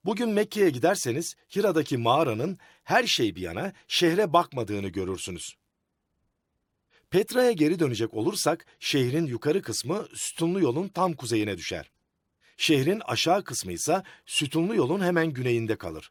Bugün Mekke'ye giderseniz Hira'daki mağaranın her şey bir yana şehre bakmadığını görürsünüz. Petra'ya geri dönecek olursak şehrin yukarı kısmı sütunlu yolun tam kuzeyine düşer. Şehrin aşağı kısmı ise sütunlu yolun hemen güneyinde kalır.